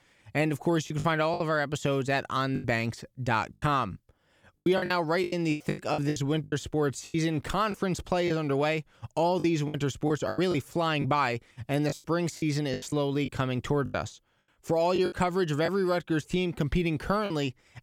and of course you can find all of our episodes at onthebanks.com we are now right in the thick of this winter sports season conference play is underway all these winter sports are really flying by and the spring season is slowly coming towards us for all your coverage of every Rutgers team competing currently